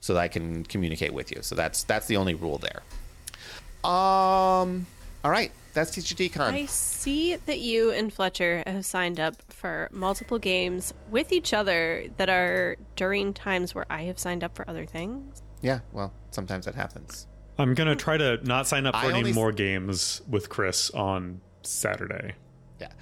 so that i can communicate with you so that's that's the only rule there Um. all right that's tgdcon i see that you and fletcher have signed up for multiple games with each other that are during times where i have signed up for other things yeah well sometimes that happens i'm gonna try to not sign up I for any more s- games with chris on saturday yeah.